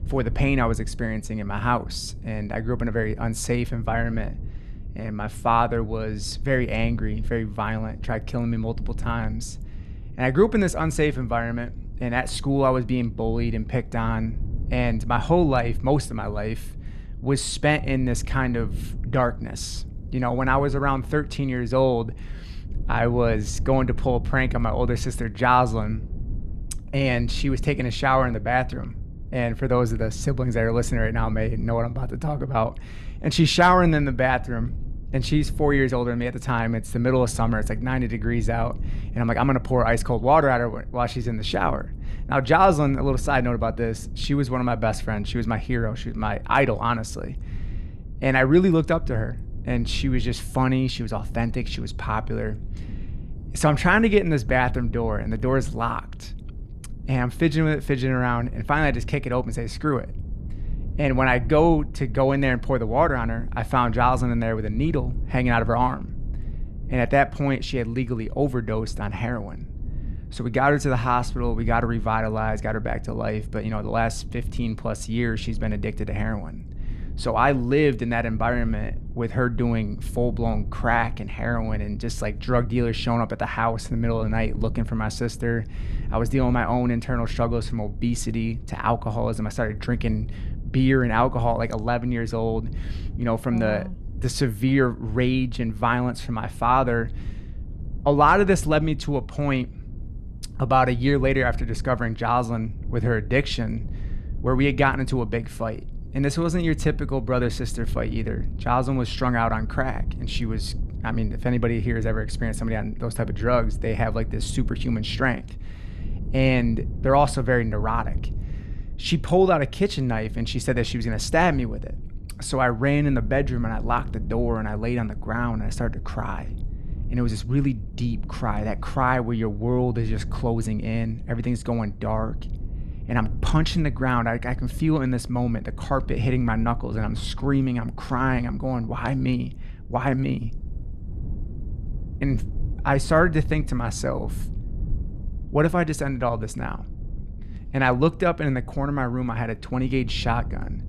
for the pain I was experiencing in my house. And I grew up in a very unsafe environment and my father was very angry, very violent, tried killing me multiple times. and i grew up in this unsafe environment and at school i was being bullied and picked on. and my whole life, most of my life, was spent in this kind of darkness. you know, when i was around 13 years old, i was going to pull a prank on my older sister, jocelyn, and she was taking a shower in the bathroom. and for those of the siblings that are listening right now, may know what i'm about to talk about. and she's showering in the bathroom. And she's four years older than me at the time. It's the middle of summer. It's like 90 degrees out. And I'm like, I'm going to pour ice cold water at her while she's in the shower. Now, Jocelyn, a little side note about this, she was one of my best friends. She was my hero. She was my idol, honestly. And I really looked up to her. And she was just funny. She was authentic. She was popular. So I'm trying to get in this bathroom door, and the door is locked. And I'm fidgeting with it, fidgeting around. And finally, I just kick it open and say, screw it. And when I go to go in there and pour the water on her, I found Jocelyn in there with a needle hanging out of her arm. And at that point, she had legally overdosed on heroin. So we got her to the hospital. We got her revitalized, got her back to life. But you know, the last 15 plus years, she's been addicted to heroin. So I lived in that environment with her doing full-blown crack and heroin and just like drug dealers showing up at the house in the middle of the night looking for my sister. I was dealing with my own internal struggles from obesity to alcoholism. I started drinking Beer and alcohol, like eleven years old, you know, from yeah. the the severe rage and violence from my father, a lot of this led me to a point. About a year later, after discovering Joslyn with her addiction, where we had gotten into a big fight, and this wasn't your typical brother sister fight either. Joslyn was strung out on crack, and she was. I mean, if anybody here has ever experienced somebody on those type of drugs, they have like this superhuman strength, and they're also very neurotic. She pulled out a kitchen knife and she said that she was going to stab me with it. So I ran in the bedroom and I locked the door and I laid on the ground and I started to cry. And it was this really deep cry, that cry where your world is just closing in, everything's going dark. And I'm punching the ground. I, I can feel in this moment the carpet hitting my knuckles and I'm screaming, I'm crying, I'm going, why me? Why me? And I started to think to myself, what if I just ended all this now? And I looked up, and in the corner of my room, I had a 20 gauge shotgun